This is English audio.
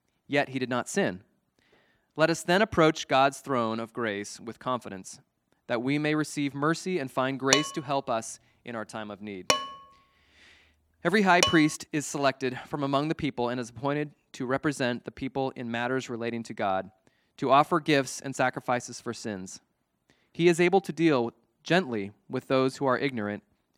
Yet he did not sin. Let us then approach God's throne of grace with confidence, that we may receive mercy and find grace to help us in our time of need. Every high priest is selected from among the people and is appointed to represent the people in matters relating to God, to offer gifts and sacrifices for sins. He is able to deal gently with those who are ignorant